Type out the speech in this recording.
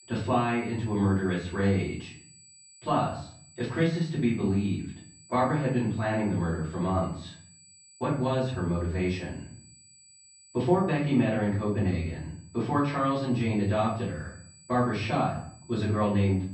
to fly into a murderous rage? Plus, if Chris is to be believed, Barbara had been planning the murder for months. What was her motivation? Before Becky met her in Copenhagen, before Charles and Jane adopted her, Barbara Schutt was a girl named